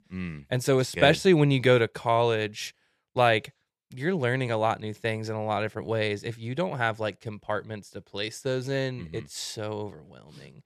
And so, especially Good. when you go to college, like, you're learning a lot of new things in a lot of different ways. If you don't have like compartments to place those in, mm-hmm. it's so overwhelming.